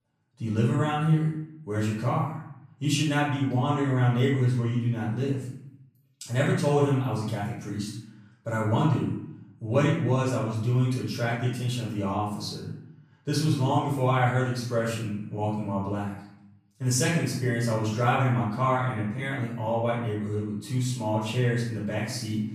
Do you live around here? Where's your car? You should not be wandering around neighborhoods where you do not live. I never told him I was a Catholic priest, but I wondered what it was I was doing to attract the attention of the officer. This was long before I heard the expression, walking while black. In the second experience, I was driving in my car in an apparently all white neighborhood with two small chairs in the back seat